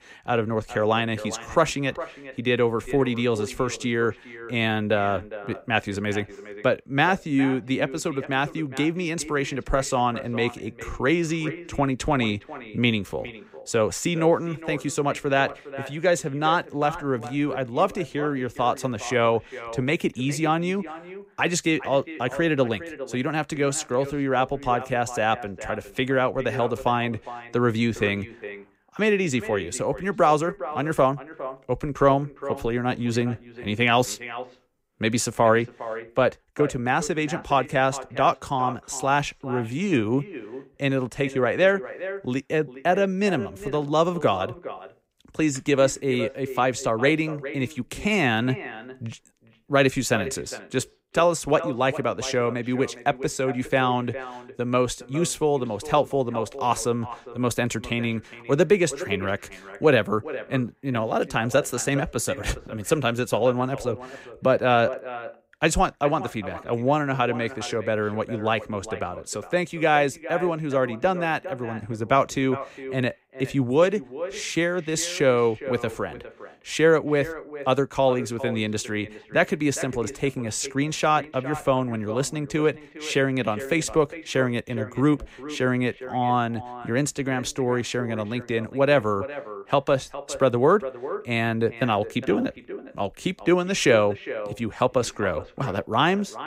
out of North Carolina, he's crushing it. He did over 40 deals his first year. And uh, Matthew's amazing. But Matthew, the episode with Matthew gave me inspiration to press on and make a crazy 2020 meaningful. So, C. Norton, thank you so much for that. If you guys have not left a review, I'd love to hear your thoughts on the show to make it easy on you. I just gave, I'll, I created a link so you don't have to go scroll through your Apple Podcasts app and try to figure out where the hell to find the review thing. I made it easy for you. So open your browser on your phone, open Chrome. Hopefully you're not using anything else, maybe Safari, but go to massiveagentpodcast.com slash review, and it'll take you right there at a minimum for the love of God. Please give us a, a five-star rating. And if you can write a few sentences, just tell us what you like about the show maybe which episode you found the most useful the most helpful the most awesome the most entertaining or the biggest train wreck whatever and you know a lot of times that's the same episode i mean sometimes it's all in one episode but uh, i just want i want the feedback i want to know how to make the show better and what you like most about it so thank you guys everyone who's already done that everyone who's about to and if you would share this show with a friend share it with other colleagues within the industry. That could be as simple as taking a screenshot of your phone when you're listening to it, sharing it on Facebook, sharing it in a group, sharing it on your Instagram story, sharing it on LinkedIn, whatever. Help us spread the word, and then I'll keep doing it. I'll keep doing the show if you help us grow. Wow, that rhymes